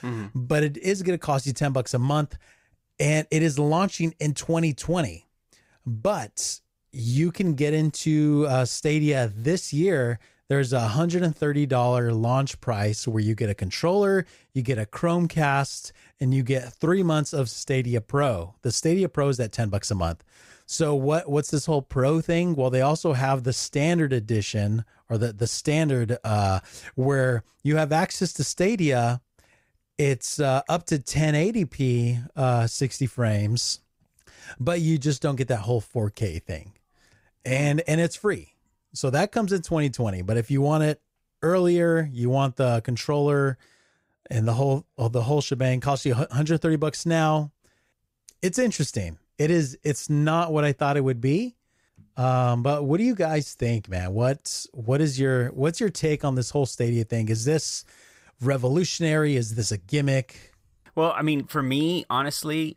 but it is going to cost you 10 bucks a month and it is launching in 2020. But you can get into uh, Stadia this year. There's a hundred and thirty dollar launch price where you get a controller, you get a Chromecast, and you get three months of Stadia Pro. The Stadia Pro is at ten bucks a month. So what? What's this whole Pro thing? Well, they also have the standard edition or the the standard uh, where you have access to Stadia. It's uh, up to 1080p, uh, sixty frames, but you just don't get that whole 4K thing and and it's free so that comes in 2020 but if you want it earlier you want the controller and the whole the whole shebang costs you 130 bucks now it's interesting it is it's not what i thought it would be um but what do you guys think man what's what is your what's your take on this whole stadia thing is this revolutionary is this a gimmick well i mean for me honestly